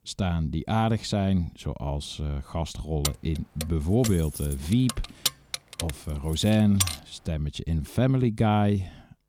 staan die aardig zijn. Zoals uh, gastrollen in bijvoorbeeld uh, Veep of uh, Roseanne, stemmetje in Family Guy.